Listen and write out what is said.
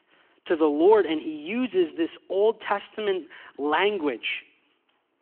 To the Lord, and he uses this Old Testament language